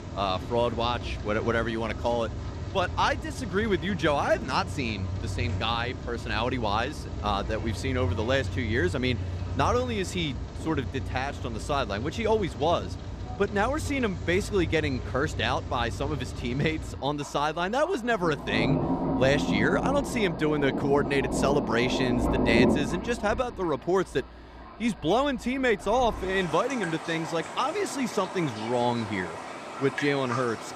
uh, fraud watch, what- whatever you want to call it but i disagree with you joe i've not seen the same guy personality wise uh, that we've seen over the last two years i mean not only is he sort of detached on the sideline which he always was but now we're seeing him basically getting cursed out by some of his teammates on the sideline that was never a thing last year i don't see him doing the coordinated celebrations the dances and just how about the reports that he's blowing teammates off and inviting them to things like obviously something's wrong here with Jalen Hurts